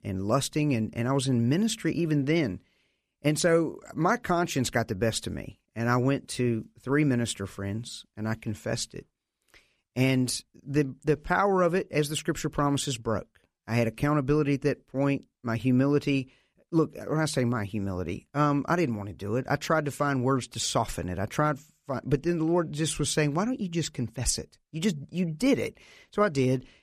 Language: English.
and lusting and, and I was in ministry even then and so my conscience got the best of me. And I went to three minister friends, and I confessed it. And the the power of it, as the scripture promises, broke. I had accountability at that point. My humility—look, when I say my humility, um, I didn't want to do it. I tried to find words to soften it. I tried, find, but then the Lord just was saying, "Why don't you just confess it? You just—you did it." So I did.